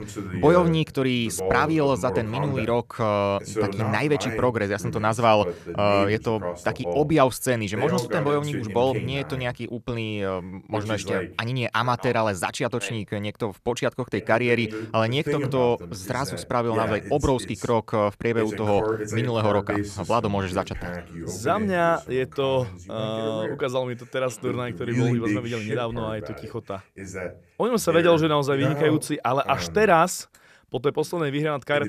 bojovník, ktorý spravil za ten minulý rok taký najväčší progres, ja som to nazval, je to taký objav scény, že možno tu ten bojovník už bol, nie je to nejaký úplný možno ešte ani nie amatér, ale začiatočník, niekto v počiatkoch tej kariéry, ale niekto, kto zrazu spravil naozaj obrovský krok v priebehu toho minulého roka. Vlado, môžeš začať ty. Za mňa je to, uh, ukázal mi to teraz turnaj, ktorý bol, iba sme videli nedávno a je to tichota. O ňom sa vedel, že je naozaj vynikajúci, ale až teraz, po tej poslednej výhre nad